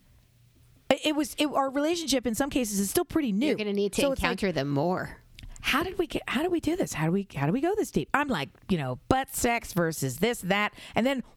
it was it, our relationship. In some cases, is still pretty new. You're going to need to so encounter like, them more. How did we get? How do we do this? How do we? How do we go this deep? I'm like, you know, butt sex versus this, that, and then